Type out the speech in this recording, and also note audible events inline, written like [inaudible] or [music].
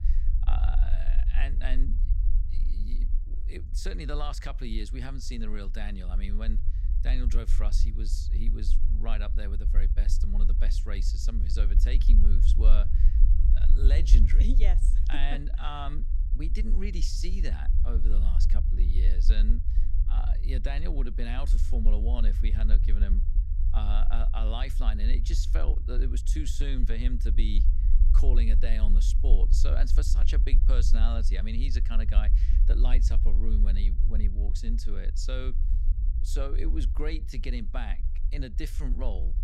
uh and and it, certainly the last couple of years we haven't seen the real daniel. I mean when daniel drove for us he was, he was right up there with the very best and one of the best races. some of his overtaking moves were legendary yes [laughs] and um, we didn't really see that over the last couple of years and uh, yeah daniel would have been out of formula one if we hadn't given him uh, a, a lifeline and it just felt that it was too soon for him to be calling a day on the sport so and for such a big personality i mean he's the kind of guy that lights up a room when he when he walks into it so so it was great to get him back in a different role